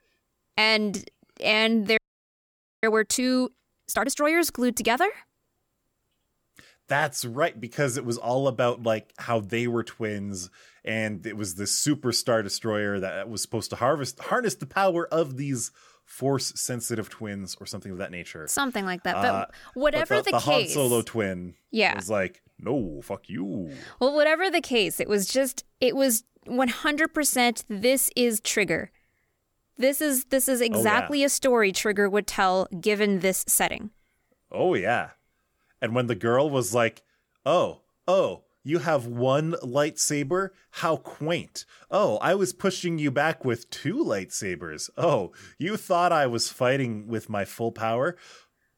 and and there were two star destroyers glued together. That's right, because it was all about like how they were twins, and it was this super star destroyer that was supposed to harvest harness the power of these force sensitive twins or something of that nature something like that but whatever uh, but the, the case the solo twin yeah. was like no fuck you well whatever the case it was just it was 100% this is trigger this is this is exactly oh, yeah. a story trigger would tell given this setting oh yeah and when the girl was like oh oh you have one lightsaber? How quaint. Oh, I was pushing you back with two lightsabers. Oh, you thought I was fighting with my full power?